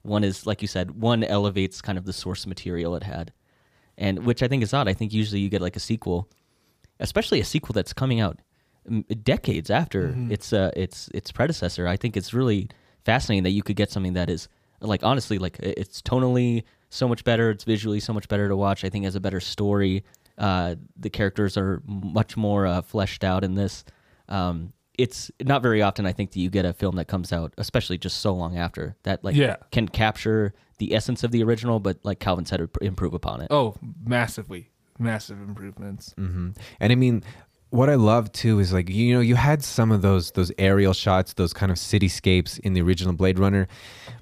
One is like you said, one elevates kind of the source material it had, and which I think is odd. I think usually you get like a sequel, especially a sequel that's coming out decades after Mm -hmm. its uh, its its predecessor. I think it's really fascinating that you could get something that is. Like honestly, like it's tonally so much better. It's visually so much better to watch. I think has a better story. Uh, the characters are much more uh, fleshed out in this. Um, it's not very often I think that you get a film that comes out, especially just so long after that, like yeah. can capture the essence of the original, but like Calvin said, improve upon it. Oh, massively, massive improvements. Mm-hmm. And I mean, what I love too is like you know you had some of those those aerial shots, those kind of cityscapes in the original Blade Runner.